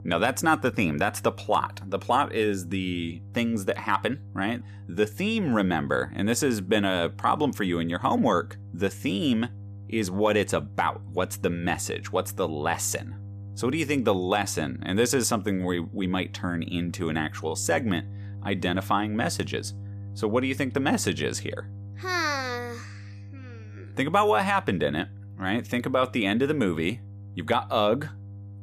No, that's not the theme, that's the plot. The plot is the things that happen, right? The theme, remember, and this has been a problem for you in your homework, the theme is what it's about. What's the message? What's the lesson? So what do you think the lesson, and this is something we, we might turn into an actual segment, identifying messages. So what do you think the message is here? Huh. Hmm. Think about what happened in it, right? Think about the end of the movie. You've got Ugg.